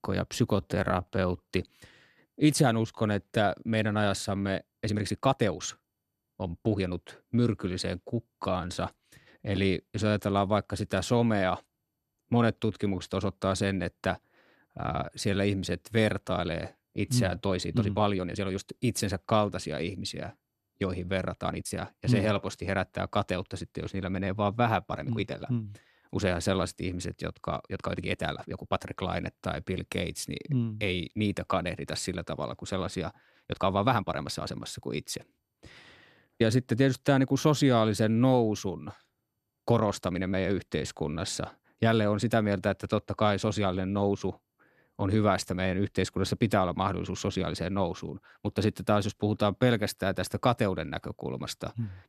ja psykoterapeutti. Itsehän uskon, että meidän ajassamme esimerkiksi kateus on puhjennut myrkylliseen kukkaansa. Eli jos ajatellaan vaikka sitä somea, monet tutkimukset osoittaa sen, että – siellä ihmiset vertailee itseään mm. toisiin tosi mm. paljon ja siellä on just itsensä kaltaisia ihmisiä, joihin verrataan itseään ja se mm. helposti herättää kateutta sitten, jos niillä menee vaan vähän paremmin mm. kuin itsellä. usein sellaiset ihmiset, jotka, jotka on jotenkin etäällä, joku Patrick Laine tai Bill Gates, niin mm. ei niitä ehditä sillä tavalla kuin sellaisia, jotka on vaan vähän paremmassa asemassa kuin itse. ja Sitten tietysti tämä niin kuin sosiaalisen nousun korostaminen meidän yhteiskunnassa. Jälleen on sitä mieltä, että totta kai sosiaalinen nousu on hyvä, että meidän yhteiskunnassa pitää olla mahdollisuus sosiaaliseen nousuun. Mutta sitten taas jos puhutaan pelkästään tästä kateuden näkökulmasta,